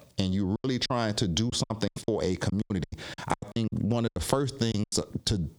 and you're really trying to do something for a community, I think one of the first things to,